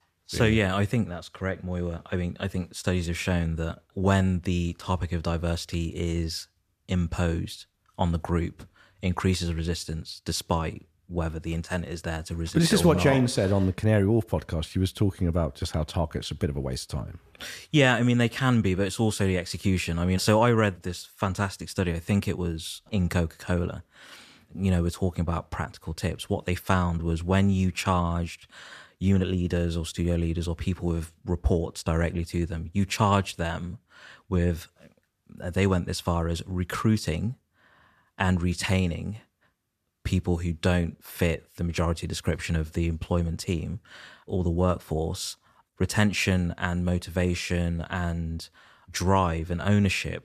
Really? So yeah, I think that's correct, Moira. I mean, I think studies have shown that when the topic of diversity is imposed on the group, increases resistance, despite whether the intent is there to resist. But this is or what not. Jane said on the Canary Wharf podcast. She was talking about just how targets are a bit of a waste of time. Yeah, I mean they can be, but it's also the execution. I mean, so I read this fantastic study. I think it was in Coca Cola. You know, we're talking about practical tips. What they found was when you charged. Unit leaders or studio leaders or people with reports directly to them, you charge them with they went this far as recruiting and retaining people who don't fit the majority description of the employment team or the workforce. Retention and motivation and drive and ownership